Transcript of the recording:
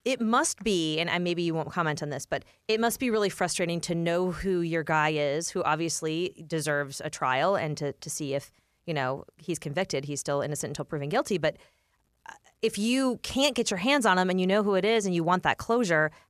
it must be and maybe you won't comment on this but it must be really frustrating to know who your guy is who obviously deserves a trial and to, to see if you know he's convicted he's still innocent until proven guilty but if you can't get your hands on him and you know who it is and you want that closure,